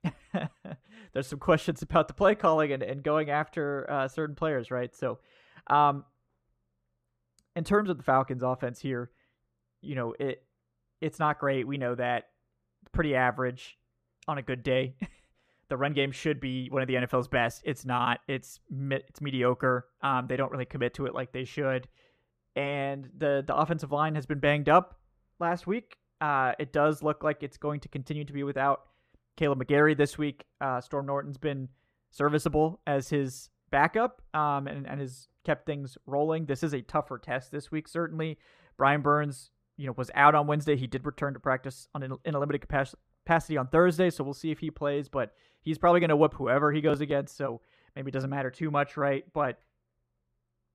there's some questions about the play calling and, and going after uh, certain players, right? So um, in terms of the Falcons' offense here, you know it it's not great. We know that pretty average on a good day. The run game should be one of the NFL's best. It's not. It's me- it's mediocre. Um they don't really commit to it like they should. And the the offensive line has been banged up last week. Uh it does look like it's going to continue to be without Caleb McGarry this week. Uh, Storm Norton's been serviceable as his backup um and-, and has kept things rolling. This is a tougher test this week certainly. Brian Burns, you know, was out on Wednesday. He did return to practice on in, in a limited capacity. Passity on Thursday, so we'll see if he plays, but he's probably going to whip whoever he goes against, so maybe it doesn't matter too much, right? But